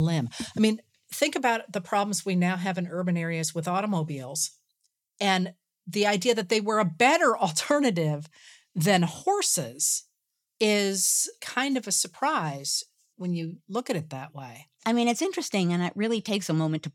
limb. I mean, Think about the problems we now have in urban areas with automobiles, and the idea that they were a better alternative than horses is kind of a surprise when you look at it that way. I mean, it's interesting, and it really takes a moment to